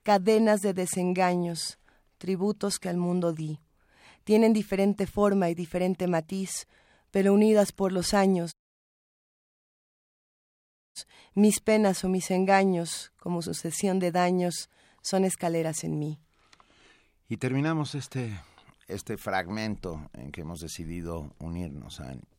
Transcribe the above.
cadenas de desengaños, tributos que al mundo di. Tienen diferente forma y diferente matiz, pero unidas por los años, mis penas o mis engaños como sucesión de daños son escaleras en mí. Y terminamos este, este fragmento en que hemos decidido unirnos a